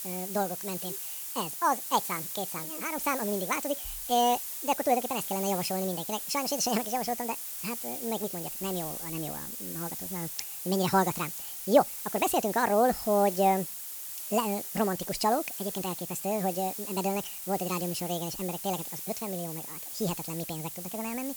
ö, dolgok mentén mm. ez. Az egy szám, két szám, Igen. három szám, ami mindig változik, de akkor tulajdonképpen ezt kellene javasolni mindenkinek. Sajnos édesanyámnak is javasoltam, de hát meg mit mondjak, nem jó, nem jó a, a hallgató, na, hogy mennyire hallgat rám. Jó, akkor beszéltünk arról, hogy... Le, romantikus csalók, egyébként elképesztő, hogy bedőlnek. Volt egy rádióműsor régen, és emberek tényleg az 50 millió, meg át, hihetetlen mi pénzek tudnak ezen elmenni.